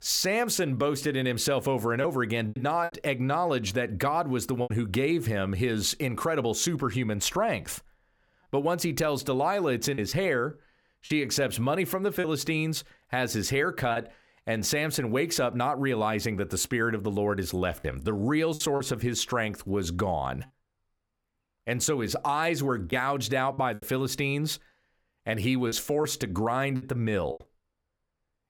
Samson boasted in himself over and over again, did not acknowledge that God was the one who gave him his incredible superhuman strength. But once he tells Delilah it's in his hair, she accepts money from the Philistines, has his hair cut, and Samson wakes up not realizing that the Spirit of the Lord has left him. The real source of his strength was gone. And so his eyes were gouged out by the Philistines, and he was forced to grind at the mill.